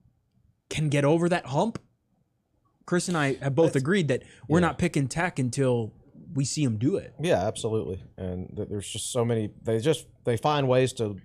can get over that hump chris and i have both That's, agreed that we're yeah. not picking tech until we see them do it yeah absolutely and th- there's just so many they just they find ways to,